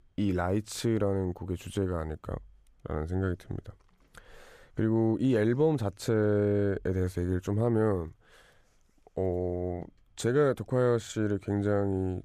이 라이츠라는 곡의 주제가 아닐까라는 생각이 듭니다. 그리고 이 앨범 자체에 대해서 얘기를 좀 하면 어 제가 특유의 씨를 굉장히